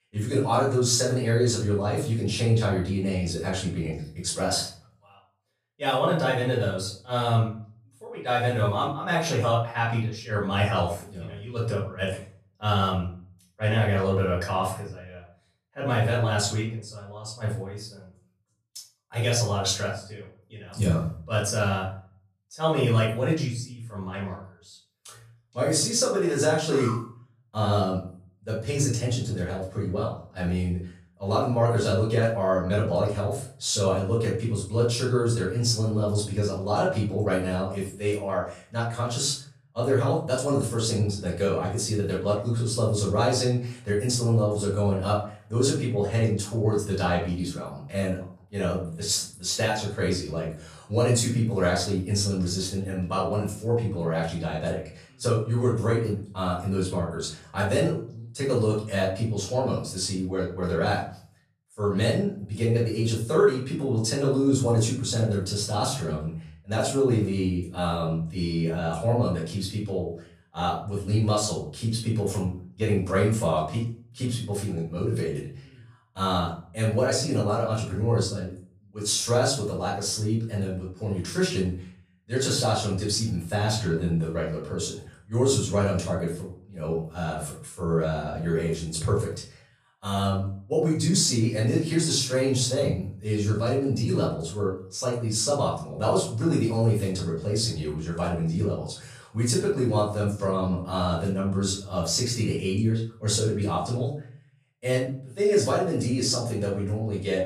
If you can audit those seven areas of your life, you can change how your DNA is actually being expressed. Yeah, I wanna dive into those. Um before we dive into them, I'm I'm actually he- happy to share my health. Yeah. You know, you looked over it. Um right now I got a little bit of a cough because I uh had my event last week and so I lost my voice and I guess a lot of stress too, you know. Yeah. But uh tell me like what did you see from my markers? Well, you see somebody that's actually um that pays attention to their health pretty well. I mean a lot of the markers i look at are metabolic health so i look at people's blood sugars their insulin levels because a lot of people right now if they are not conscious of their health that's one of the first things that go i could see that their blood glucose levels are rising their insulin levels are going up those are people heading towards the diabetes realm and you know the the stats are crazy like one in two people are actually insulin resistant and about one in four people are actually diabetic mm. so you were great in uh, in those markers i then take a look at people's hormones to see where where they're at for men beginning at the age of 30 people will tend to lose 1 to 2% of their testosterone and that's really the um the uh, hormone that keeps people uh with lean muscle keeps people from getting brain fog pe- keeps people feeling motivated mm. uh and what I see in a lot of entrepreneurs, like with stress, with the lack of sleep, and then with poor nutrition, their testosterone dips even faster than the regular person. Yours was right on target for you know uh, for, for uh, your age, and it's perfect. Um, what we do see, and th- here's the strange thing, is your vitamin D levels were slightly suboptimal. That was really the only thing to replace in you was your vitamin D levels. We typically want them from uh, the numbers of sixty to eighty or, or so to be optimal. And the thing is, vitamin D is something that we normally get